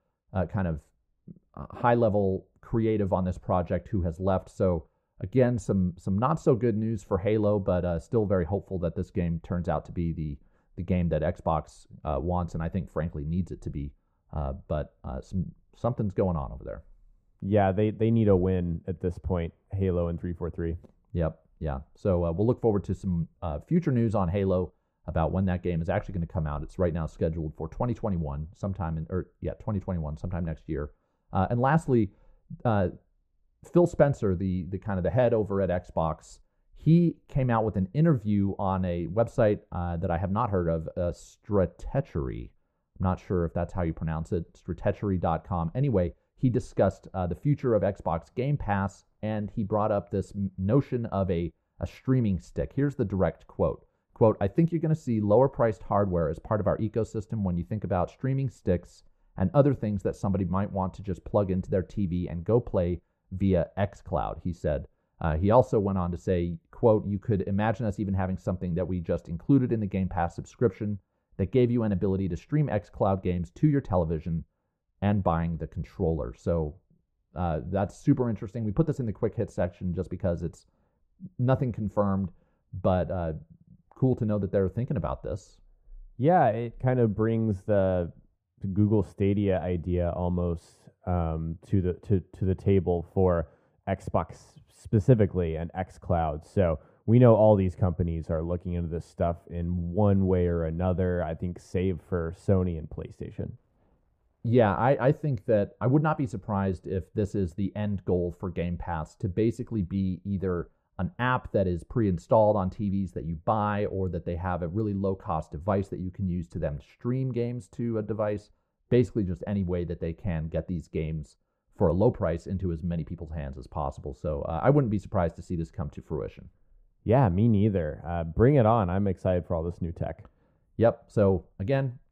uh, kind of uh, high-level creative on this project who has left. So again, some some not so good news for Halo, but uh, still very hopeful that this game turns out to be the, the game that Xbox uh, wants, and I think frankly needs it to be. Uh, but uh, some, something's going on over there. Yeah, they they need a win at this point. Halo and three four three. Yep. Yeah. So uh, we'll look forward to some uh, future news on Halo about when that game is actually going to come out. It's right now scheduled for 2021, sometime in, or yeah, 2021, sometime next year. Uh, and lastly, uh, Phil Spencer, the, the kind of the head over at Xbox, he came out with an interview on a website uh, that I have not heard of, uh, Stratechery, I'm not sure if that's how you pronounce it, stratechery.com. Anyway, he discussed uh, the future of Xbox Game Pass, and he brought up this notion of a, a streaming stick. Here's the direct quote. Quote, i think you're going to see lower priced hardware as part of our ecosystem when you think about streaming sticks and other things that somebody might want to just plug into their tv and go play via xcloud he said uh, he also went on to say quote you could imagine us even having something that we just included in the game pass subscription that gave you an ability to stream xcloud games to your television and buying the controller so uh, that's super interesting we put this in the quick hit section just because it's nothing confirmed but uh, Cool to know that they're thinking about this. Yeah, it kind of brings the Google Stadia idea almost um, to the to, to the table for Xbox specifically and Xcloud. So we know all these companies are looking into this stuff in one way or another. I think save for Sony and PlayStation. Yeah, I, I think that I would not be surprised if this is the end goal for Game Pass to basically be either. An app that is pre installed on TVs that you buy, or that they have a really low cost device that you can use to them stream games to a device. Basically, just any way that they can get these games for a low price into as many people's hands as possible. So uh, I wouldn't be surprised to see this come to fruition. Yeah, me neither. Uh, bring it on. I'm excited for all this new tech. Yep. So, again,